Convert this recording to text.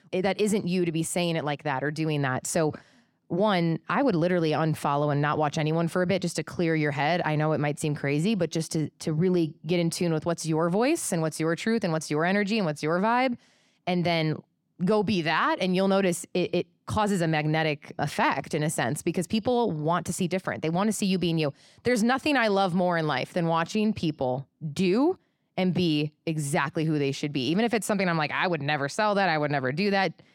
That isn't you to be saying it like that or doing that. So, one, I would literally unfollow and not watch anyone for a bit just to clear your head. I know it might seem crazy, but just to to really get in tune with what's your voice and what's your truth and what's your energy and what's your vibe and then Go be that, and you'll notice it it causes a magnetic effect in a sense because people want to see different. They want to see you being you. There's nothing I love more in life than watching people do and be exactly who they should be, even if it's something I'm like, I would never sell that. I would never do that.